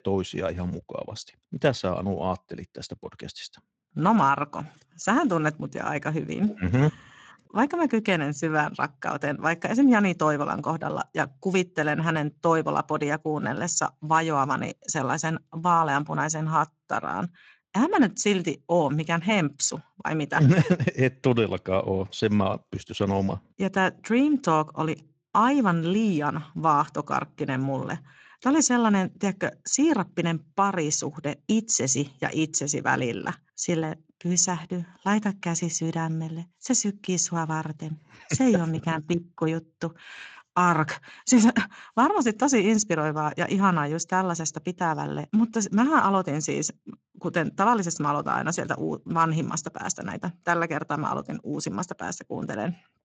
toisia ihan mukavasti. Mitä Saanu ajattelit tästä podcastista? No Marko, sähän tunnet mut jo aika hyvin. Mm-hmm. Vaikka mä kykenen syvään rakkauteen, vaikka esim. Jani Toivolan kohdalla ja kuvittelen hänen Toivolapodia kuunnellessa vajoavani sellaisen vaaleanpunaisen hattaraan, Eihän mä nyt silti ole mikään hempsu, vai mitä? Et todellakaan ole. sen mä pysty sanomaan. Ja tämä Dream Talk oli aivan liian vaahtokarkkinen mulle. Tämä oli sellainen, tiedätkö, siirappinen parisuhde itsesi ja itsesi välillä. Sille pysähdy, laita käsi sydämelle, se sykkii sua varten, se ei ole mikään pikkujuttu. Ark. Siis varmasti tosi inspiroivaa ja ihanaa just tällaisesta pitävälle. Mutta mähän aloitin siis kuten tavallisesti mä aloitan aina sieltä vanhimmasta päästä näitä. Tällä kertaa mä aloitin uusimmasta päästä kuuntelen